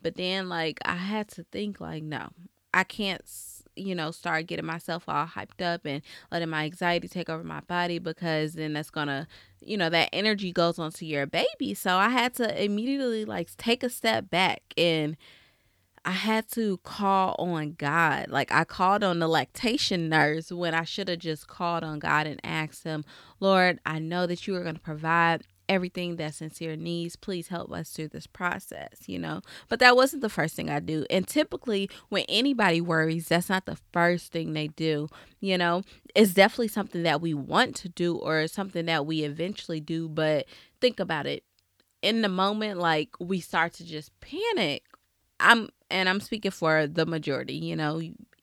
but then like I had to think like no I can't you know start getting myself all hyped up and letting my anxiety take over my body because then that's gonna you know that energy goes onto your baby so i had to immediately like take a step back and i had to call on god like i called on the lactation nurse when i should have just called on god and asked him lord i know that you are gonna provide Everything that sincere needs, please help us through this process, you know. But that wasn't the first thing I do. And typically, when anybody worries, that's not the first thing they do, you know. It's definitely something that we want to do or something that we eventually do. But think about it in the moment, like we start to just panic. I'm and I'm speaking for the majority, you know.